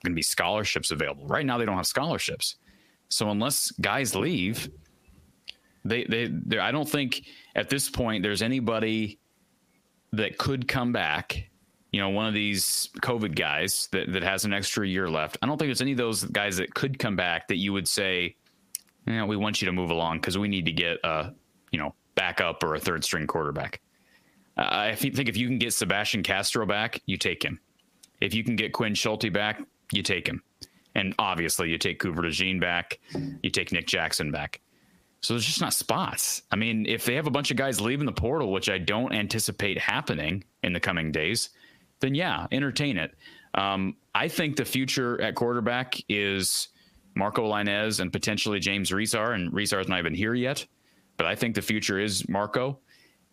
going to be scholarships available right now. They don't have scholarships, so unless guys leave, they, they, I don't think at this point there's anybody that could come back. You know, one of these COVID guys that, that has an extra year left. I don't think it's any of those guys that could come back that you would say, "Yeah, we want you to move along because we need to get a, you know, backup or a third string quarterback." Uh, I think if you can get Sebastian Castro back, you take him. If you can get Quinn Schulte back, you take him. And obviously, you take Cooper DeJean back. You take Nick Jackson back. So there's just not spots. I mean, if they have a bunch of guys leaving the portal, which I don't anticipate happening in the coming days then yeah entertain it um, i think the future at quarterback is marco linez and potentially james resar and resar's not even here yet but i think the future is marco